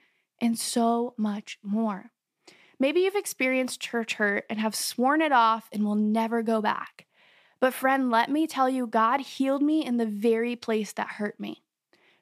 and so much more. Maybe you've experienced church hurt and have sworn it off and will never go back. But, friend, let me tell you, God healed me in the very place that hurt me.